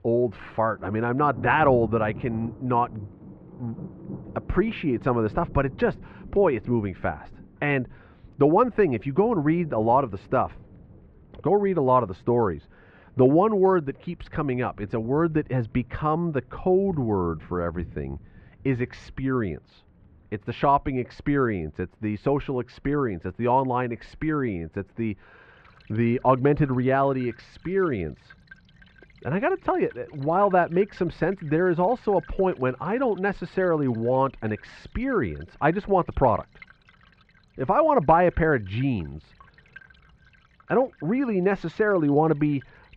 old fart. I mean, I'm not that old that I can not appreciate some of the stuff, but it just, boy, it's moving fast. And, the one thing, if you go and read a lot of the stuff, go read a lot of the stories. The one word that keeps coming up, it's a word that has become the code word for everything is experience. It's the shopping experience, it's the social experience, it's the online experience, it's the the augmented reality experience. And I gotta tell you, while that makes some sense, there is also a point when I don't necessarily want an experience, I just want the product if i want to buy a pair of jeans i don't really necessarily want to be